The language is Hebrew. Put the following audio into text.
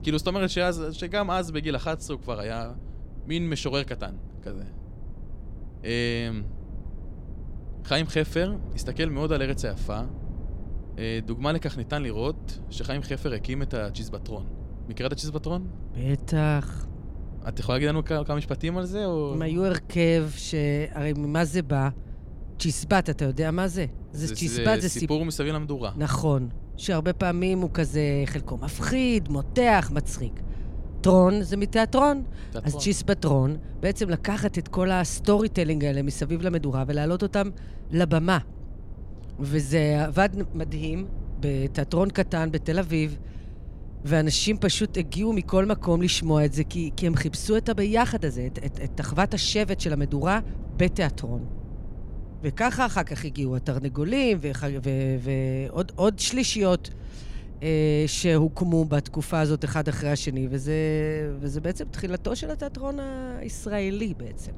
כאילו, זאת אומרת שאז, שגם אז, בגיל 11, הוא כבר היה מין משורר קטן כזה. חיים חפר הסתכל מאוד על ארץ היפה. דוגמה לכך ניתן לראות שחיים חפר הקים את הצ'יזבטרון. מכירת את הצ'יזבטרון? בטח. את יכולה להגיד לנו כמה משפטים על זה? או... אם היו הרכב, שהרי ממה זה בא? צ'יסבט, אתה יודע מה זה? זה, זה צ'יסבט, זה, זה סיפור זה מסביב למדורה. נכון. שהרבה פעמים הוא כזה, חלקו מפחיד, מותח, מצחיק. טרון זה מתיאטרון. תיאטרון. אז צ'יסבטרון, בעצם לקחת את כל הסטורי טלינג האלה מסביב למדורה ולהעלות אותם לבמה. וזה עבד מדהים, בתיאטרון קטן בתל אביב, ואנשים פשוט הגיעו מכל מקום לשמוע את זה, כי, כי הם חיפשו את הביחד הזה, את אחוות השבט של המדורה בתיאטרון. וככה אחר כך הגיעו התרנגולים ועוד שלישיות שהוקמו בתקופה הזאת אחד אחרי השני. וזה בעצם תחילתו של התיאטרון הישראלי